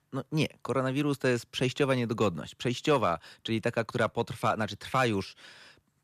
No nie, koronawirus to jest przejściowa niedogodność, przejściowa, czyli taka, która potrwa, znaczy trwa już.